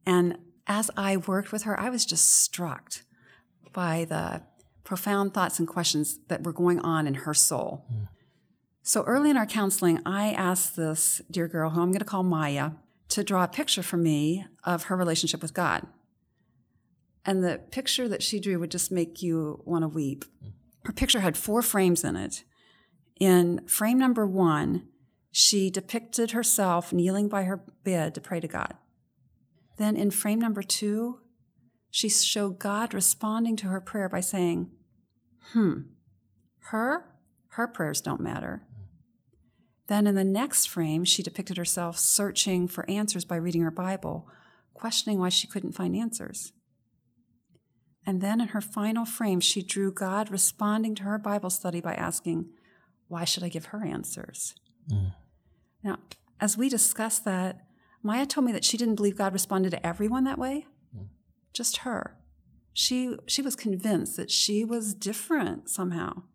and as i worked with her i was just struck by the Profound thoughts and questions that were going on in her soul. Yeah. So early in our counseling, I asked this dear girl, who I'm going to call Maya, to draw a picture for me of her relationship with God. And the picture that she drew would just make you want to weep. Her picture had four frames in it. In frame number one, she depicted herself kneeling by her bed to pray to God. Then in frame number two, she showed God responding to her prayer by saying, Hmm, her? Her prayers don't matter. Then in the next frame, she depicted herself searching for answers by reading her Bible, questioning why she couldn't find answers. And then in her final frame, she drew God responding to her Bible study by asking, Why should I give her answers? Mm. Now, as we discussed that, Maya told me that she didn't believe God responded to everyone that way, mm. just her. She, she was convinced that she was different somehow.